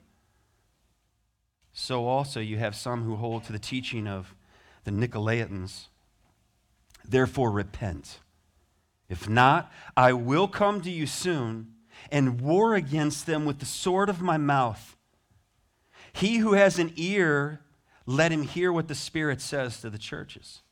So also you have some who hold to the teaching of the Nicolaitans. Therefore, repent. If not, I will come to you soon and war against them with the sword of my mouth. He who has an ear. Let him hear what the Spirit says to the churches.